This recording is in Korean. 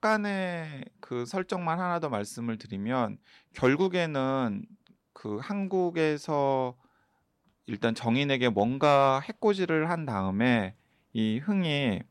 그 설정만 하나 더 말씀을 드리면 결국에는 그 한국에서 일단 정인에게 뭔가 해코지를 한 다음에 이 흥이.